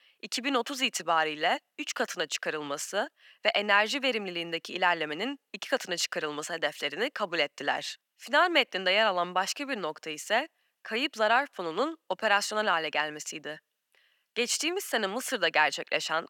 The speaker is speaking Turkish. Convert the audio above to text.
2030 itibariyle 3 katına çıkarılması ve enerji verimliliğindeki ilerlemenin 2 katına çıkarılması hedeflerini kabul ettiler. Final metninde yer alan başka bir nokta ise kayıp zarar fonunun operasyonel hale gelmesiydi. Geçtiğimiz sene Mısır'da gerçekleşen